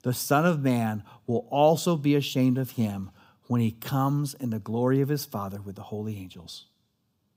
the son of man will also be ashamed of him when he comes in the glory of his father with the holy angels